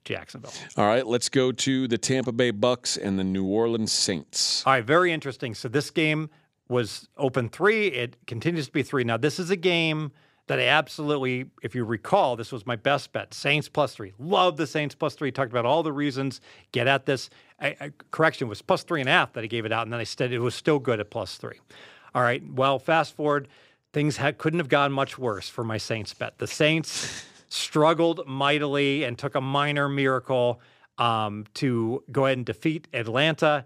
Jacksonville. All right, let's go to the Tampa Bay Bucks and the New Orleans Saints. All right, very interesting. So this game was open three; it continues to be three. Now this is a game that I absolutely—if you recall—this was my best bet: Saints plus three. Love the Saints plus three. Talked about all the reasons. Get at this I, I, correction it was plus three and a half that he gave it out, and then I said it was still good at plus three. All right. Well, fast forward. Things had, couldn't have gone much worse for my Saints bet. The Saints struggled mightily and took a minor miracle um, to go ahead and defeat Atlanta.